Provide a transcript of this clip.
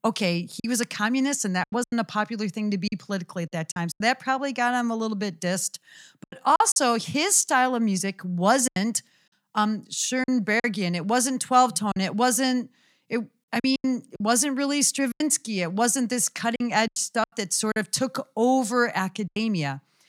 Okay, he was a communist and that wasn't a popular thing to be politically at that time. So that probably got him a little bit dissed. But also his style of music wasn't um Schoenbergian. It wasn't 12-tone. It wasn't it I mean, it wasn't really Stravinsky. It wasn't this cutting-edge stuff that sort of took over academia.